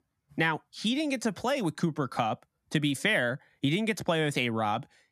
Now he didn't get to play with Cooper Cup, to be fair. He didn't get to play with A Rob.